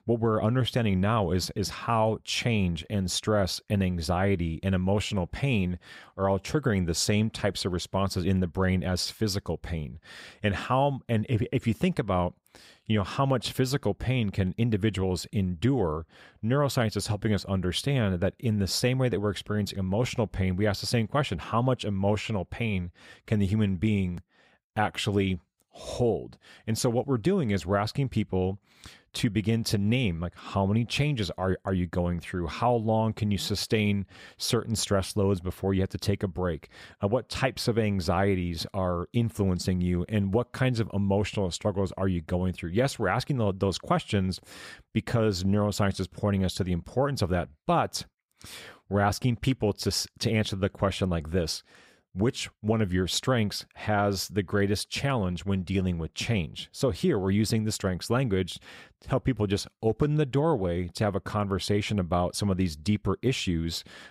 what we're understanding now is is how change and stress and anxiety and emotional pain are all triggering the same types of responses in the brain as physical pain, and how and if, if you think about, you know, how much physical pain can individuals endure? Neuroscience is helping us understand that in the same way that we're experiencing emotional pain, we ask the same question: How much emotional pain can the human being actually hold? And so, what we're doing is we're asking people to begin to name like how many changes are are you going through how long can you sustain certain stress loads before you have to take a break uh, what types of anxieties are influencing you and what kinds of emotional struggles are you going through yes we're asking the, those questions because neuroscience is pointing us to the importance of that but we're asking people to to answer the question like this which one of your strengths has the greatest challenge when dealing with change? So, here we're using the strengths language to help people just open the doorway to have a conversation about some of these deeper issues